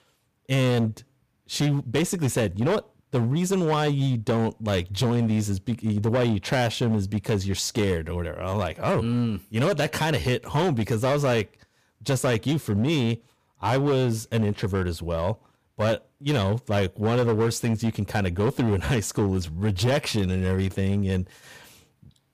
And she basically said, you know what? The reason why you don't like join these is be- the way you trash them is because you're scared or whatever. I'm like, oh, mm. you know what? That kind of hit home because I was like, just like you for me, I was an introvert as well, but- you know, like one of the worst things you can kind of go through in high school is rejection and everything. And